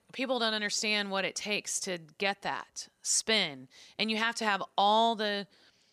people don't understand what it takes to get that spin. And you have to have all the